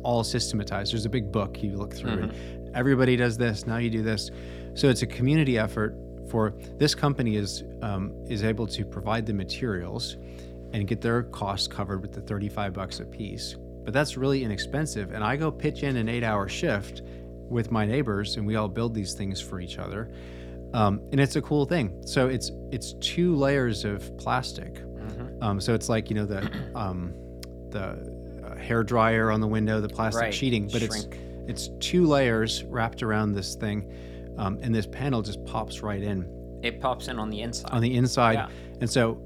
all systematized. There's a big book you look through. Mm-hmm. And everybody does this. Now you do this. So it's a community effort. For this company is um, is able to provide the materials. And get their costs covered with the thirty-five bucks a piece, but that's really inexpensive. And I go pitch in an eight-hour shift with my neighbors, and we all build these things for each other. Um, and it's a cool thing. So it's it's two layers of plastic. Mm-hmm. Um, so it's like you know the um, the uh, hair dryer on the window, the plastic right. sheeting, but it's, it's two layers wrapped around this thing, um, and this panel just pops right in. It pops in on the inside. On the inside. Yeah. And so